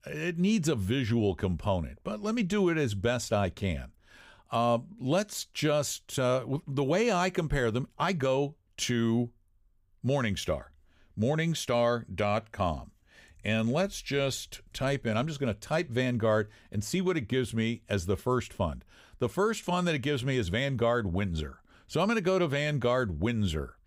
it needs a visual component. but let me do it as best i can. Uh, let's just, uh, the way i compare them, i go to, Morningstar, Morningstar.com, and let's just type in. I'm just going to type Vanguard and see what it gives me as the first fund. The first fund that it gives me is Vanguard Windsor. So I'm going to go to Vanguard Windsor,